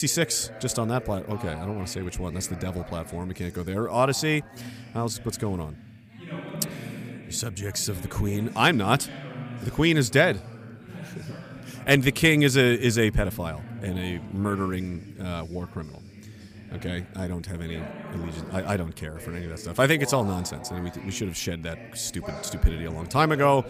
Just on that platform. Okay, I don't want to say which one. That's the Devil platform. We can't go there. Odyssey. How's what's going on? Your subjects of the Queen. I'm not. The queen is dead. and the king is a, is a pedophile and a murdering uh, war criminal. Okay. I don't have any allegiance. I, I don't care for any of that stuff. I think it's all nonsense. And we, th- we should have shed that stupid stupidity a long time ago.